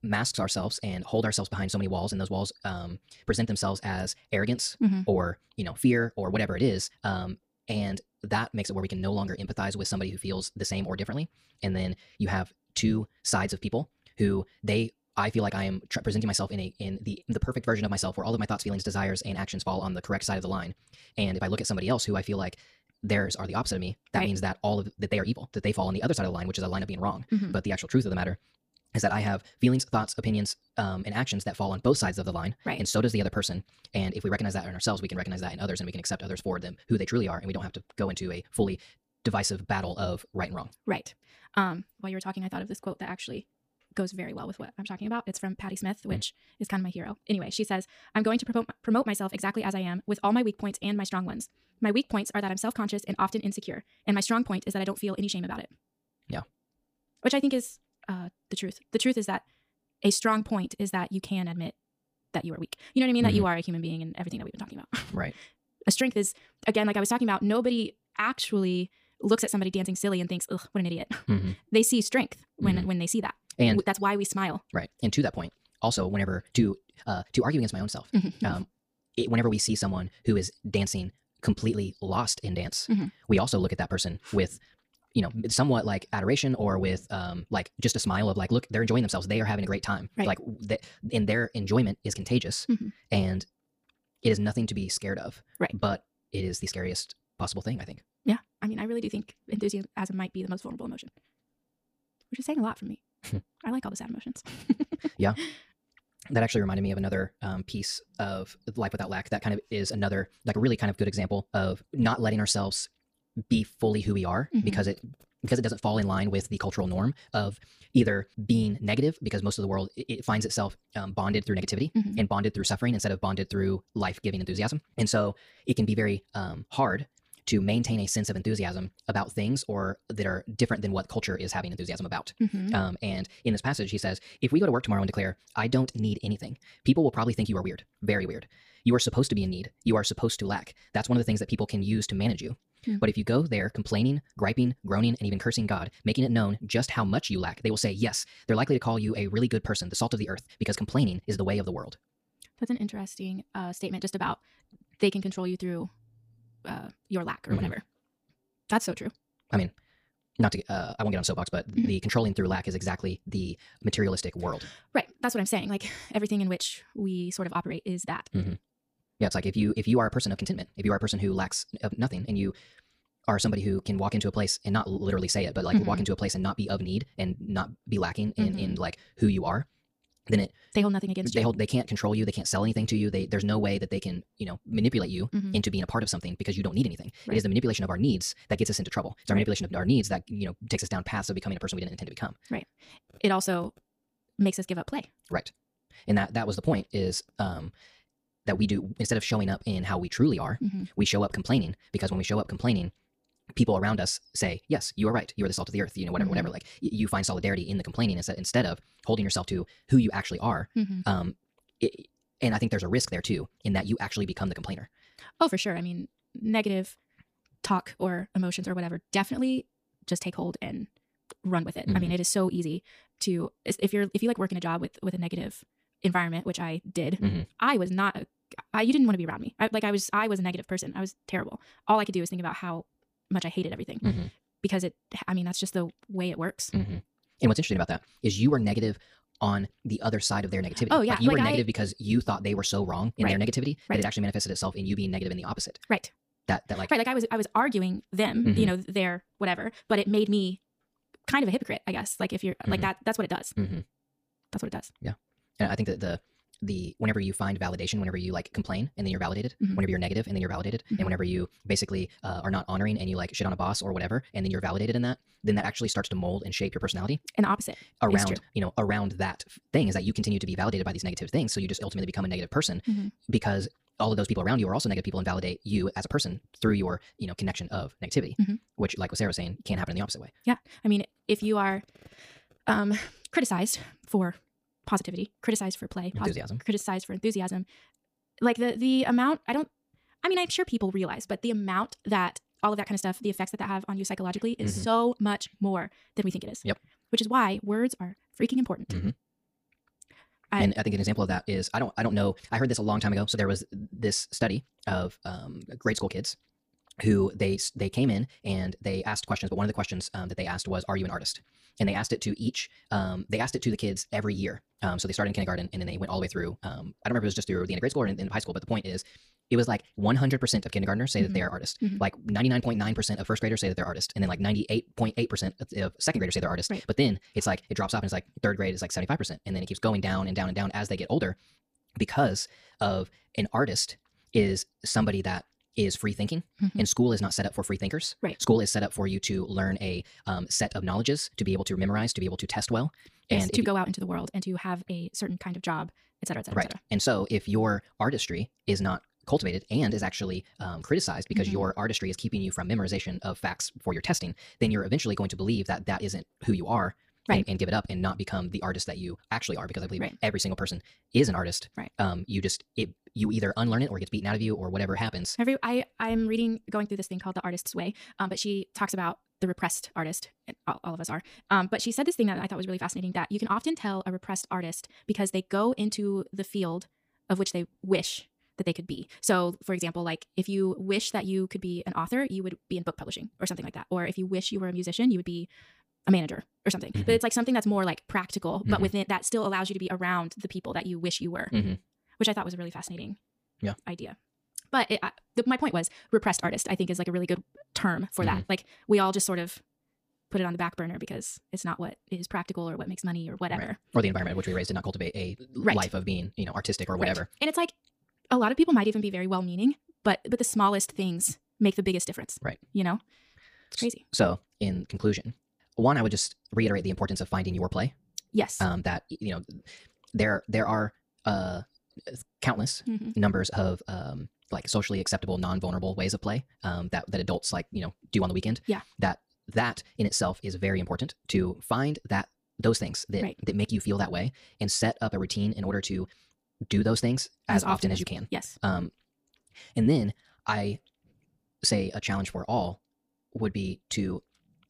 mask ourselves and hold ourselves behind so many walls, and those walls um, present themselves as arrogance, mm-hmm. or you know, fear, or whatever it is. Um, and that makes it where we can no longer empathize with somebody who feels the same or differently. And then you have two sides of people who they. I feel like I am tr- presenting myself in a in the in the perfect version of myself where all of my thoughts, feelings, desires and actions fall on the correct side of the line. And if I look at somebody else who I feel like theirs are the opposite of me, that right. means that all of that they are evil, that they fall on the other side of the line, which is a line of being wrong. Mm-hmm. But the actual truth of the matter is that I have feelings, thoughts, opinions um, and actions that fall on both sides of the line, right? And so does the other person. And if we recognize that in ourselves, we can recognize that in others, and we can accept others for them who they truly are, and we don't have to go into a fully divisive battle of right and wrong. Right. Um, while you were talking, I thought of this quote that actually goes very well with what I'm talking about. It's from Patty Smith, which mm-hmm. is kind of my hero. Anyway, she says. I'm going to promote, promote myself exactly as I am with all my weak points and my strong ones. My weak points are that I'm self conscious and often insecure. And my strong point is that I don't feel any shame about it. Yeah. Which I think is uh, the truth. The truth is that a strong point is that you can admit that you are weak. You know what I mean? Mm-hmm. That you are a human being and everything that we've been talking about. Right. A strength is, again, like I was talking about, nobody actually looks at somebody dancing silly and thinks, ugh, what an idiot. Mm-hmm. They see strength when mm-hmm. when they see that. And that's why we smile. Right. And to that point, also, whenever to, uh, to argue against my own self, mm-hmm. Mm-hmm. Um, it, whenever we see someone who is dancing completely lost in dance, mm-hmm. We also look at that person with, you know, somewhat like adoration or with um, like just a smile of like, look, they're enjoying themselves. They are having a great time. Right. Like, in their enjoyment is contagious. Mm -hmm. And it is nothing to be scared of. Right. But it is the scariest possible thing, I think. Yeah. I mean, I really do think enthusiasm might be the most vulnerable emotion. Which is saying a lot from me. I like all the sad emotions, yeah. that actually reminded me of another um, piece of life without lack. that kind of is another like a really kind of good example of not letting ourselves be fully who we are mm-hmm. because it because it doesn't fall in line with the cultural norm of either being negative because most of the world it, it finds itself um, bonded through negativity mm-hmm. and bonded through suffering instead of bonded through life-giving enthusiasm and so it can be very um, hard to maintain a sense of enthusiasm about things or that are different than what culture is having enthusiasm about mm-hmm. um, and in this passage he says if we go to work tomorrow and declare I don't need anything. People will probably think you are weird, very weird. You are supposed to be in need, you are supposed to lack. That's one of the things that people can use to manage you. Mm. But if you go there complaining, griping, groaning and even cursing God, making it known just how much you lack, they will say, "Yes." They're likely to call you a really good person, the salt of the earth, because complaining is the way of the world. That's an interesting a statement just about they can control you through uh, your lack or mm-hmm. whatever that's so true I mean not to uh I won't get on a soapbox but mm-hmm. the controlling through lack is exactly the materialistic world right that's what I'm saying like everything in which we sort of operate is that mm-hmm yeah, it's like if you if you are a person of contentment, if you are a person who lacks of nothing and you are somebody who can walk into a place and not l- literally say it, but like mm-hmm. walk into a place and not be of need and not be lacking in mm-hmm. in like who you are, then it they hold nothing against you. They hold they can't control you, they can't sell anything to you. They there's no way that they can you know, manipulate you mm-hmm. into being a part of something because you don't need anything. Right. It is the manipulation of our needs that gets us into trouble. It's our right. manipulation of our needs that you know takes us down paths of becoming a person we didn't intend to become. Right. It also makes us give up play. Right. And that that was the point is um, that we do instead of showing up in how we truly are, mm-hmm. we show up complaining. Because when we show up complaining, people around us say, Yes, you are right. You are the salt of the earth, you know, whatever, mm-hmm. whatever. Like you find solidarity in the complaining instead of holding yourself to who you actually are. Mm-hmm. Um, it, and I think there's a risk there too, in that you actually become the complainer. Oh, for sure. I mean, negative talk or emotions or whatever definitely. Just take hold and run with it. Mm-hmm. I mean it is so easy to if you're if you like work in a job with with a negative environment which I did mm-hmm. I was not a i you didn't want to be around me i like i was I was a negative person I was terrible. all I could do is think about how much I hated everything mm-hmm. because it i mean that's just the way it works mm-hmm. And what's interesting about that is you were negative on the other side of their negativity. Oh, yeah. Like you like were I, negative because you thought they were so wrong in right. their negativity right. that it actually manifested itself in you being negative in the opposite. Right. That, that like, right. Like I was, I was arguing them, mm-hmm. you know, their whatever, but it made me kind of a hypocrite, I guess. Like if you're mm-hmm. like that, that's what it does. Mm-hmm. That's what it does. Yeah. And I think that the the whenever you find validation, whenever you like complain and then you're validated, mm-hmm. whenever you're negative and then you're validated, mm-hmm. and whenever you basically uh, are not honoring and you like shit on a boss or whatever and then you're validated in that, then that actually starts to mold and shape your personality. And the opposite, around you know, around that f- thing is that you continue to be validated by these negative things, so you just ultimately become a negative person. Mm-hmm because all of those people around you are also negative people and validate you as a person through your you know connection of negativity mm-hmm. which like what Sarah was saying can happen in the opposite way yeah I mean if you are um criticized for positivity criticized for play posi- enthusiasm criticized for enthusiasm like the the amount I don't i mean i'm sure people realize but the amount that all of that kind of stuff the effects that that have on you psychologically is mm-hmm. so much more than we think it is yep which is why words are freaking important mm-hmm. I, and i think an example of that is i don't i don't know i heard this a long time ago so there was this study of um, grade school kids who they they came in and they asked questions, but one of the questions um, that they asked was, "Are you an artist?" And they asked it to each. Um, they asked it to the kids every year. Um, so they started in kindergarten and then they went all the way through. Um, I don't remember if it was just through the end of grade school or in the end of high school, but the point is, it was like 100% of kindergartners say mm-hmm. that they're artists. Mm-hmm. Like 99.9% of first graders say that they're artists, and then like 98. 0.8% of second graders say they're artists. Right. But then it's like it drops off, and it's like third grade is like 75%, and then it keeps going down and down and down as they get older because of an artist is somebody that is free thinking, mm-hmm. and school is not set up for free thinkers. Right. School is set up for you to learn a um, set of knowledges to be able to memorize, to be able to test well. Yes, and to you, go out into the world and to have a certain kind of job, et cetera, et cetera, right. et cetera. And so if your artistry is not cultivated and is actually um, criticized because mm-hmm. your artistry is keeping you from memorization of facts for your testing, then you're eventually going to believe that that isn't who you are. Right. And, and give it up and not become the artist that you actually are because I believe right. every single person is an artist. Right, um, you just it you either unlearn it or it gets beaten out of you or whatever happens. Every I I'm reading going through this thing called the artist's way, um, but she talks about the repressed artist. All, all of us are. Um, but she said this thing that I thought was really fascinating that you can often tell a repressed artist because they go into the field of which they wish that they could be. So, for example, like if you wish that you could be an author, you would be in book publishing or something like that. Or if you wish you were a musician, you would be a manager. Or something, mm-hmm. but it's like something that's more like practical, mm-hmm. but within that still allows you to be around the people that you wish you were, mm-hmm. which I thought was a really fascinating yeah. idea. But it, I, the, my point was repressed artist, I think, is like a really good term for mm-hmm. that. Like we all just sort of put it on the back burner because it's not what is practical or what makes money or whatever. Right. Or the environment of which we were raised did not cultivate a right. life of being, you know, artistic or whatever. Right. And it's like a lot of people might even be very well meaning, but but the smallest things make the biggest difference. Right. You know, it's crazy. So, so in conclusion, one, I would just reiterate the importance of finding your play. Yes. Um, that you know, there there are. Uh, Countless mm-hmm. numbers of um like socially acceptable, non-vulnerable ways of play um that that adults like you know do on the weekend. Yeah, that that in itself is very important to find that those things that right. that make you feel that way and set up a routine in order to do those things as, as often, often as, as you can. As, yes. Um, and then i say a challenge for all would be to